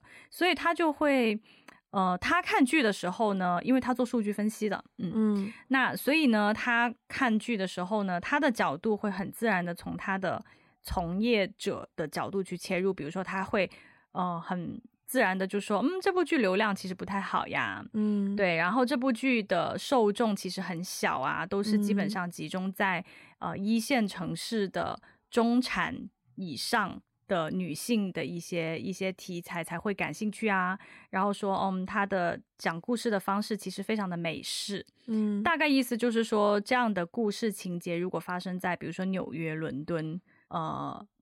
，所以他就会。呃，他看剧的时候呢，因为他做数据分析的，嗯嗯，那所以呢，他看剧的时候呢，他的角度会很自然的从他的从业者的角度去切入，比如说他会呃很自然的就说，嗯，这部剧流量其实不太好呀，嗯，对，然后这部剧的受众其实很小啊，都是基本上集中在呃一线城市的中产以上。的女性的一些一些题材才会感兴趣啊，然后说，嗯，她的讲故事的方式其实非常的美式，嗯，大概意思就是说，这样的故事情节如果发生在比如说纽约、伦敦、呃